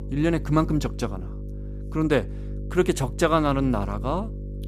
1년에 그만큼 적자가 나. 그런데 그렇게 적자가 나는 나라가